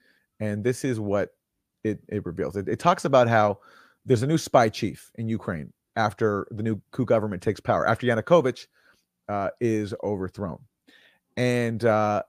And this is what it, it reveals it, it talks about how there's a new spy chief in Ukraine after the new coup government takes power, after Yanukovych uh, is overthrown. And uh,